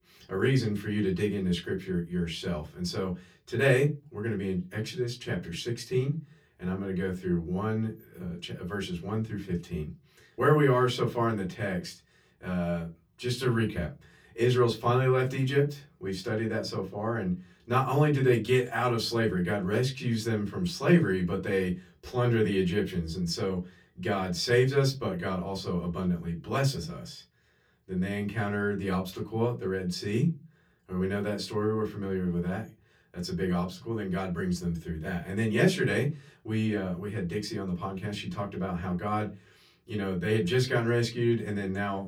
a reason for you to dig into scripture yourself. And so today we're going to be in Exodus chapter 16, and I'm going to go through one, uh, verses 1 through 15. Where we are so far in the text, uh, just to recap, Israel's finally left Egypt. We've studied that so far. And not only do they get out of slavery, God rescues them from slavery, but they plunder the Egyptians. And so God saves us, but God also abundantly blesses us. Then they encounter the obstacle, the Red Sea. We know that story. We're familiar with that. That's a big obstacle. Then God brings them through that. And then yesterday, we, uh, we had Dixie on the podcast. She talked about how God, you know, they had just gotten rescued and then now